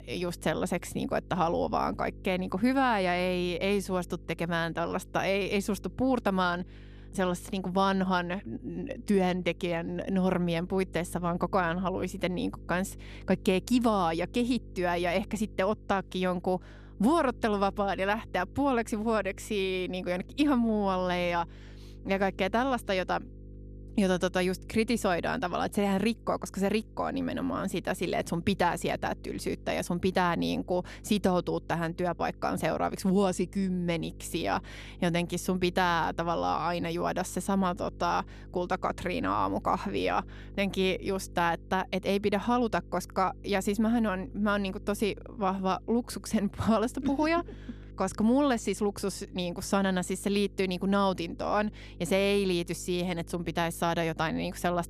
just sellaiseksi, niin kuin, että haluaa vaan kaikkea niin kuin hyvää ja ei, ei suostu tekemään tällaista, ei, ei suostu puurtamaan sellaisessa niin kuin vanhan työntekijän normien puitteissa, vaan koko ajan haluaisi niin kaikkea kivaa ja kehittyä ja ehkä sitten ottaakin jonkun vuorotteluvapaan ja lähteä puoleksi vuodeksi niin ihan muualle ja, ja kaikkea tällaista, jota jota tuota just kritisoidaan tavallaan, että se sehän rikkoo, koska se rikkoo nimenomaan sitä sille, että sun pitää sietää tylsyyttä ja sun pitää niinku sitoutua tähän työpaikkaan seuraaviksi vuosikymmeniksi ja jotenkin sun pitää tavallaan aina juoda se sama kulta tota, kultakatriina aamukahvi ja jotenkin just tämä, että, että, ei pidä haluta, koska ja siis mähän on, mä oon niinku tosi vahva luksuksen puolesta puhuja, koska mulle siis luksus niin kuin sanana siis se liittyy niin kuin nautintoon ja se ei liity siihen, että sun pitäisi saada jotain niin